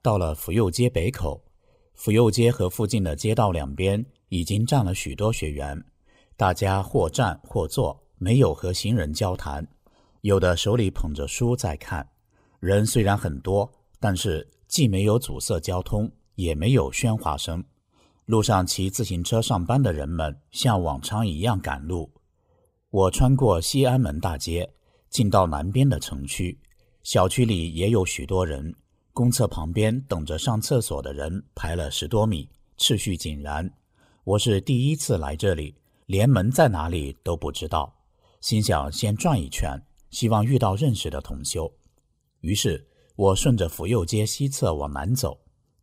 到了福佑街北口，福佑街和附近的街道两边已经站了许多学员。大家或站或坐，没有和行人交谈，有的手里捧着书在看。人虽然很多，但是既没有阻塞交通，也没有喧哗声。路上骑自行车上班的人们像往常一样赶路。我穿过西安门大街，进到南边的城区。小区里也有许多人，公厕旁边等着上厕所的人排了十多米，秩序井然。我是第一次来这里。连门在哪里都不知道，心想先转一圈，希望遇到认识的同修。于是，我顺着福佑街西侧往南走